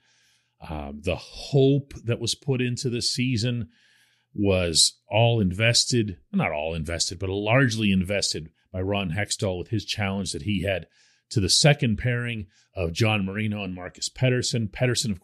Um, the hope that was put into the season was all invested, not all invested, but largely invested by Ron Hextall with his challenge that he had to the second pairing of John Marino and Marcus Pedersen. Pedersen, of